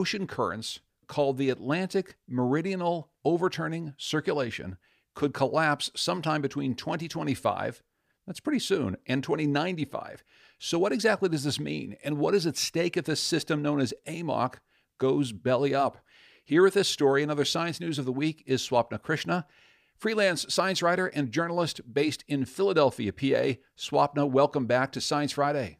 currents called the Atlantic Meridional Overturning Circulation could collapse sometime between 2025—that's pretty soon—and 2095. So, what exactly does this mean, and what is at stake if this system known as AMOC goes belly up? Here with this story, another science news of the week is Swapna Krishna. Freelance science writer and journalist based in Philadelphia, PA, Swapna, welcome back to Science Friday.